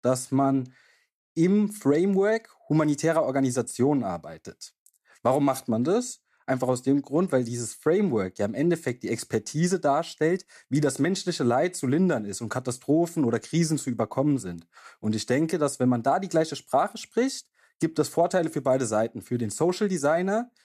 dass man im Framework humanitärer Organisationen arbeitet. Warum macht man das? einfach aus dem Grund, weil dieses Framework ja im Endeffekt die Expertise darstellt, wie das menschliche Leid zu lindern ist und Katastrophen oder Krisen zu überkommen sind. Und ich denke, dass wenn man da die gleiche Sprache spricht, gibt es Vorteile für beide Seiten. Für den Social Designer,